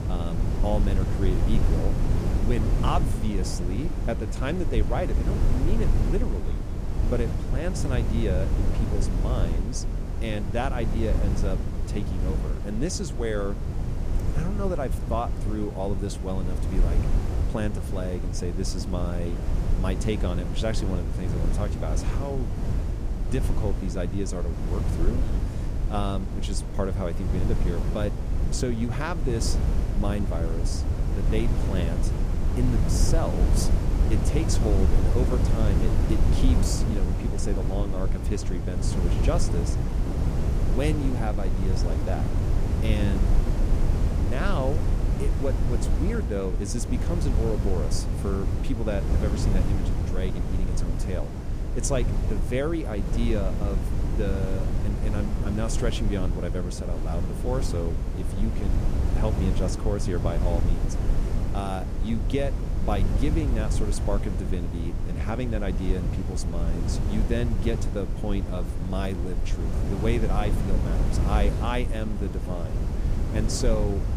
um, all men are created equal, mm. when obviously at the time that they write it, they don't mean it literally, mm-hmm. but it plants an idea in people's minds, and that idea ends up taking over. And this is where, and I don't know that I've thought through all of this well enough to be like plant a flag and say this is my mm. my take on it, which is actually one of the things I want to talk to you about is how difficult these ideas are to work through, mm. um, which is part of how I think we end up here, but so you have this mind virus that they plant in themselves it takes hold and over time it it keeps you know when people say the long arc of history bends towards justice when you have ideas like that mm. and now it, what what's weird though is this becomes an Ouroboros for people that have ever seen that image of the dragon eating its own tail mm. it's like the very idea of the and, and i'm i'm now stretching beyond what i've ever said out loud before so if you can help me adjust course here by all means mm. uh, you get by giving that sort of spark of divinity and having that idea in people's minds you then get to the point of my live truth the way that i feel matters yes. i i am the divine and so